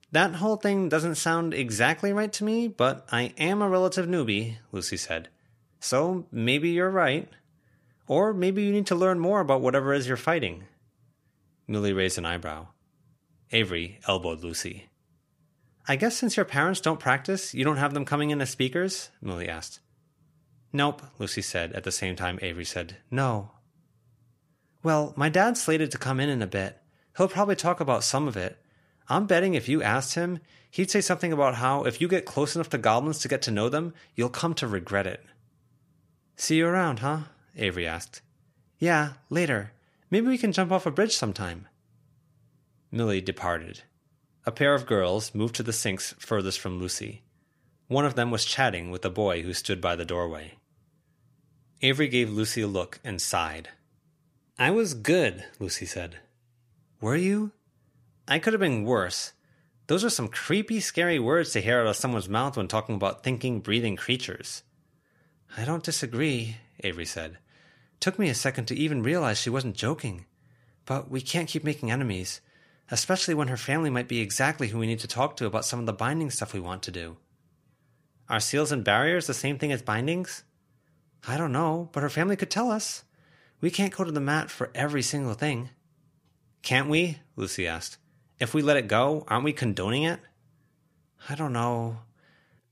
That whole thing doesn't sound exactly right to me, but I am a relative newbie, Lucy said. So maybe you're right. Or maybe you need to learn more about whatever it is you're fighting. Millie raised an eyebrow. Avery elbowed Lucy. I guess since your parents don't practice, you don't have them coming in as speakers? Millie asked. Nope, Lucy said, at the same time Avery said, no. Well, my dad's slated to come in in a bit. He'll probably talk about some of it. I'm betting if you asked him, he'd say something about how if you get close enough to goblins to get to know them, you'll come to regret it. See you around, huh? Avery asked. Yeah, later. Maybe we can jump off a bridge sometime. Millie departed. A pair of girls moved to the sinks furthest from Lucy. One of them was chatting with a boy who stood by the doorway. Avery gave Lucy a look and sighed. I was good, Lucy said. Were you? I could have been worse. Those are some creepy, scary words to hear out of someone's mouth when talking about thinking, breathing creatures. I don't disagree, Avery said. Took me a second to even realize she wasn't joking. But we can't keep making enemies. Especially when her family might be exactly who we need to talk to about some of the binding stuff we want to do. Are seals and barriers the same thing as bindings? I don't know, but her family could tell us. We can't go to the mat for every single thing. Can't we? Lucy asked. If we let it go, aren't we condoning it? I don't know.